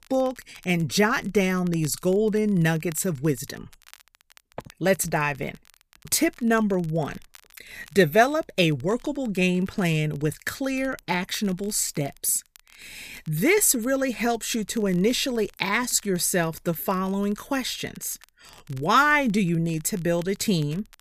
and jot down these golden nuggets of wisdom. Let's dive in. Tip number one Develop a workable game plan with clear, actionable steps. This really helps you to initially ask yourself the following questions. Why do you need to build a team?